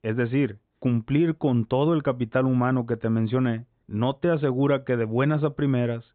es decir, cumplir con todo el capital humano que te mencioné no te asegura que de buenas a primeras